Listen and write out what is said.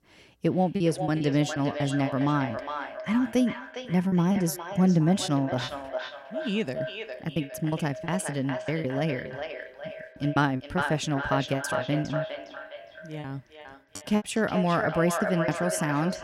It won't be as one dimensional as Nevermind. I don't think Nevermind is one dimensional though. Me either. I think it's multifaceted and very layered. In my professional podcaster opinion. Yeah. To capture a more abrasive and natural sound,